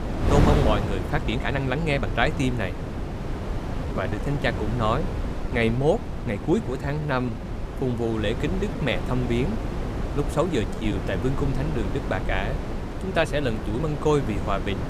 Tôi mong mọi người phát triển khả năng lắng nghe bằng trái tim này. Và Đức Thánh Cha cũng nói, ngày mốt, ngày cuối của tháng 5, phùng vụ lễ kính Đức Mẹ thăm viếng lúc 6 giờ chiều tại Vương Cung Thánh Đường Đức Bà Cả, chúng ta sẽ lần chuỗi mân côi vì hòa bình,